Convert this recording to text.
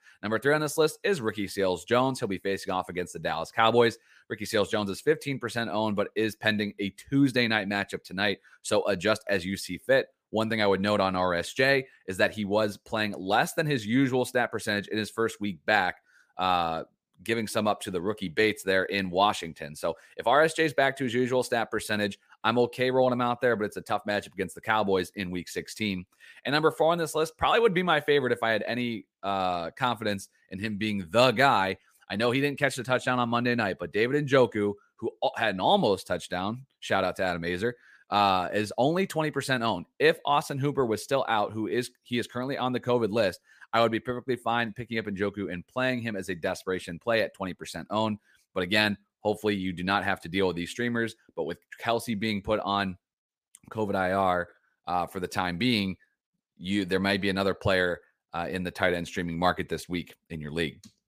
Number three on this list is Ricky Sales Jones. He'll be facing off against the Dallas Cowboys. Ricky Sales Jones is 15% owned, but is pending a Tuesday night matchup tonight. So adjust as you see fit. One thing I would note on RSJ is that he was playing less than his usual stat percentage in his first week back. Uh giving some up to the rookie Bates there in Washington. So if RSJ's back to his usual stat percentage, I'm okay rolling him out there, but it's a tough matchup against the Cowboys in week 16. And number four on this list probably would be my favorite if I had any uh confidence in him being the guy. I know he didn't catch the touchdown on Monday night, but David Njoku, who all, had an almost touchdown, shout out to Adam Azer, uh is only 20% owned. If Austin Hooper was still out, who is he is currently on the COVID list. I would be perfectly fine picking up Njoku and playing him as a desperation play at 20% owned. But again, hopefully, you do not have to deal with these streamers. But with Kelsey being put on COVID IR uh, for the time being, you there might be another player uh, in the tight end streaming market this week in your league.